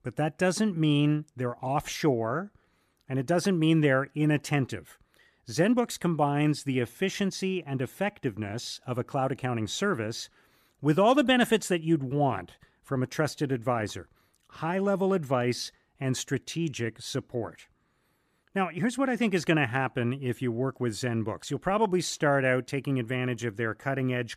but that doesn't mean they're offshore and it doesn't mean they're inattentive. ZenBooks combines the efficiency and effectiveness of a cloud accounting service with all the benefits that you'd want from a trusted advisor, high level advice, and strategic support. Now, here's what I think is going to happen if you work with ZenBooks. You'll probably start out taking advantage of their cutting edge